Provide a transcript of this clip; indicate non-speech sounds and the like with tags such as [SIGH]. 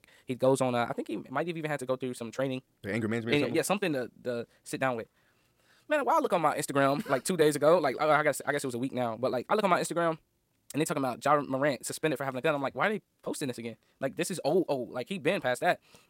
He goes on. Uh, I think he might have even had to go through some training. The anger management. And, or something? Yeah, something to to sit down with. Man, while I look on my Instagram like two [LAUGHS] days ago, like I, I guess I guess it was a week now, but like I look on my Instagram and they talking about Jar Morant suspended for having a gun. I'm like, why are they posting this again? Like this is old oh like he been past that.